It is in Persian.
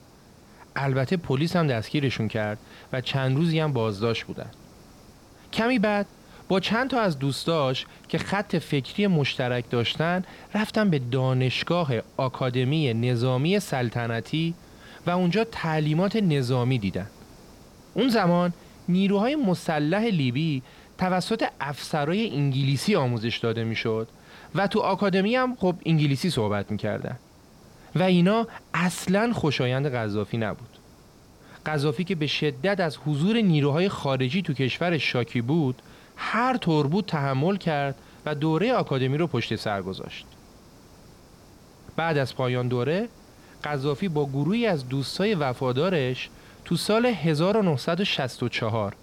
البته پلیس هم دستگیرشون کرد و چند روزی هم بازداشت بودند کمی بعد با چند تا از دوستاش که خط فکری مشترک داشتن رفتن به دانشگاه آکادمی نظامی سلطنتی و اونجا تعلیمات نظامی دیدن. اون زمان نیروهای مسلح لیبی توسط افسرای انگلیسی آموزش داده میشد و تو آکادمی هم خب انگلیسی صحبت میکردن و اینا اصلا خوشایند قذافی نبود. قذافی که به شدت از حضور نیروهای خارجی تو کشور شاکی بود هر طور بود تحمل کرد و دوره آکادمی رو پشت سر گذاشت. بعد از پایان دوره قذافی با گروهی از دوستای وفادارش تو سال 1964